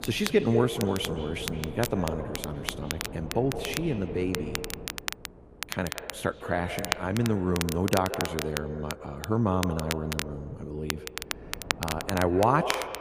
So she's getting worse and worse and worse. And we got the monitors on her stomach, and both she and the baby kind of start crashing. I'm in the room, no doctors are there. My, uh, her mom and I were in the room, I believe. Uh, and I watch